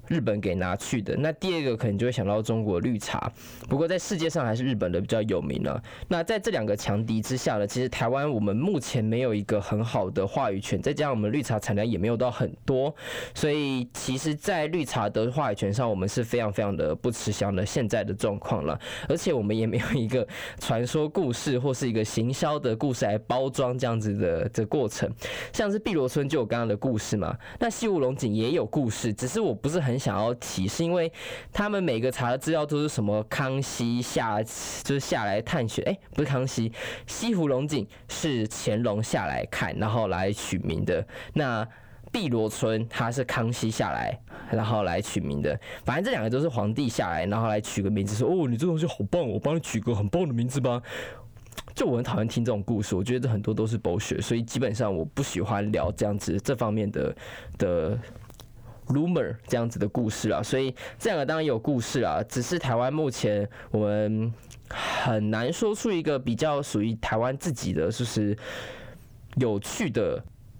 日本给拿去的。那第二个可能就会想到中国绿茶。不过在世界上还是日本的比较有名了、啊。那在这两个强敌之下呢，其实台湾我们目前没有一个很好的话语权，再加上我们绿茶产量也没有到很多，所以其实，在绿茶的话语权上，我们是非常非常的不吃香的现在的状况了。而且我们也没有一个传说故事或是一个行销的故事来包装这样子的的、这个、过程。像是碧螺春就有刚刚的故事嘛，那西湖龙井也有故事，只是我不是很想要提，是因为。他们每个查的资料都是什么？康熙下就是下来探寻。哎、欸，不是康熙，西湖龙井是乾隆下来看，然后来取名的。那碧螺春它是康熙下来，然后来取名的。反正这两个都是皇帝下来，然后来取个名字，说哦，你这东西好棒，我帮你取个很棒的名字吧。就我很讨厌听这种故事，我觉得這很多都是博学，所以基本上我不喜欢聊这样子这方面的的。rumor 这样子的故事啊，所以这两个当然有故事啦，只是台湾目前我们很难说出一个比较属于台湾自己的就是有趣的